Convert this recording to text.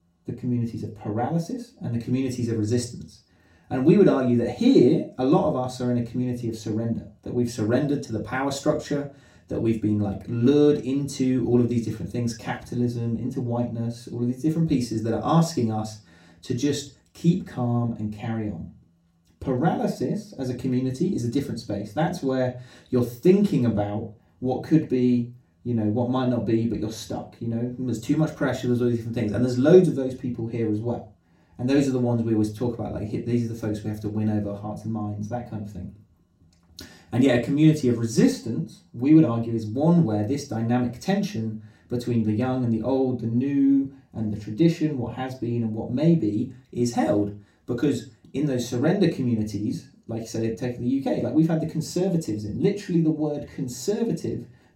the communities of paralysis, and the communities of resistance. And we would argue that here, a lot of us are in a community of surrender, that we've surrendered to the power structure, that we've been like lured into all of these different things, capitalism, into whiteness, all of these different pieces that are asking us to just. Keep calm and carry on. Paralysis as a community is a different space. That's where you're thinking about what could be, you know, what might not be, but you're stuck. You know, there's too much pressure, there's all these different things. And there's loads of those people here as well. And those are the ones we always talk about like, these are the folks we have to win over hearts and minds, that kind of thing. And yet, a community of resistance, we would argue, is one where this dynamic tension between the young and the old, the new and the tradition, what has been and what may be, is held. Because in those surrender communities, like you say, take the UK, like we've had the conservatives in. Literally, the word conservative